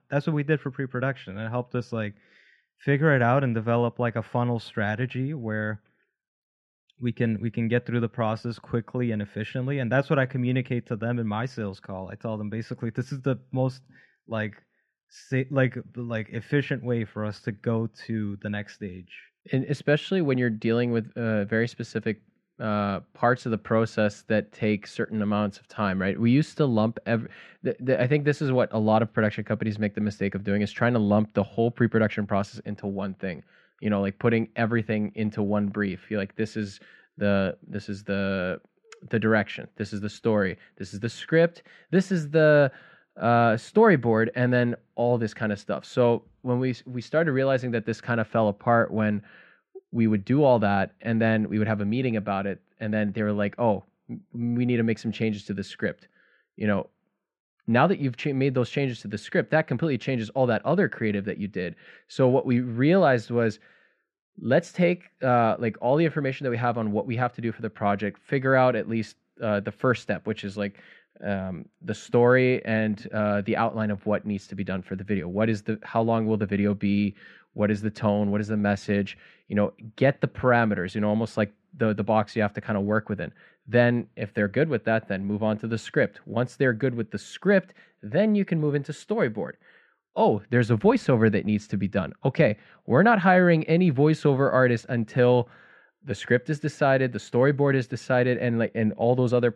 That's what we did for pre-production. It helped us like figure it out and develop like a funnel strategy where we can we can get through the process quickly and efficiently. And that's what I communicate to them in my sales call. I tell them basically this is the most like say, like like efficient way for us to go to the next stage. And especially when you're dealing with a very specific uh parts of the process that take certain amounts of time right we used to lump every, th- th- i think this is what a lot of production companies make the mistake of doing is trying to lump the whole pre-production process into one thing you know like putting everything into one brief You're like this is the this is the the direction this is the story this is the script this is the uh storyboard and then all this kind of stuff so when we we started realizing that this kind of fell apart when we would do all that and then we would have a meeting about it and then they were like oh we need to make some changes to the script you know now that you've made those changes to the script that completely changes all that other creative that you did so what we realized was let's take uh, like all the information that we have on what we have to do for the project figure out at least uh, the first step which is like um, the story and uh, the outline of what needs to be done for the video what is the how long will the video be what is the tone? What is the message? You know, get the parameters. You know, almost like the the box you have to kind of work within. Then, if they're good with that, then move on to the script. Once they're good with the script, then you can move into storyboard. Oh, there's a voiceover that needs to be done. Okay, we're not hiring any voiceover artists until the script is decided, the storyboard is decided, and like and all those other